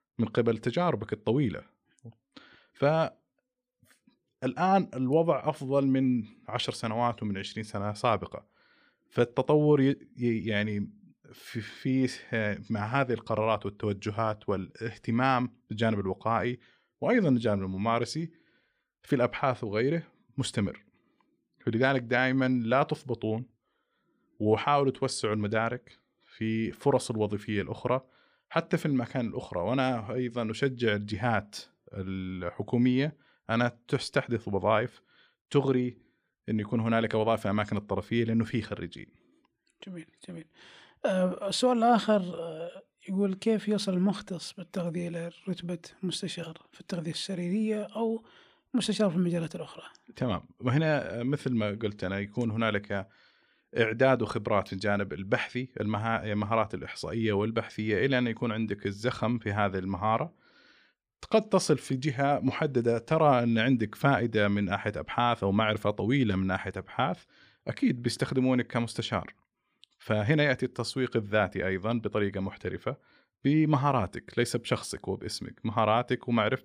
من قبل تجاربك الطويله ف... الآن الوضع أفضل من عشر سنوات ومن عشرين سنة سابقة، فالتطور يعني في, في مع هذه القرارات والتوجهات والاهتمام بالجانب الوقائي وأيضًا الجانب الممارسي في الأبحاث وغيره مستمر. لذلك دائمًا لا تثبطون وحاولوا توسعوا المدارك في فرص الوظيفية الأخرى حتى في المكان الأخرى، وأنا أيضًا أشجع الجهات الحكومية. انا تستحدث وظائف تغري انه يكون هنالك وظائف في اماكن الطرفيه لانه في خريجين. جميل جميل. السؤال الاخر يقول كيف يصل المختص بالتغذيه الى رتبه مستشار في التغذيه السريريه او مستشار في المجالات الاخرى؟ تمام وهنا مثل ما قلت انا يكون هنالك اعداد وخبرات في الجانب البحثي المهارات الاحصائيه والبحثيه الى ان يكون عندك الزخم في هذه المهاره. قد تصل في جهة محددة ترى أن عندك فائدة من ناحية أبحاث أو معرفة طويلة من ناحية أبحاث أكيد بيستخدمونك كمستشار فهنا يأتي التسويق الذاتي أيضا بطريقة محترفة بمهاراتك ليس بشخصك وباسمك مهاراتك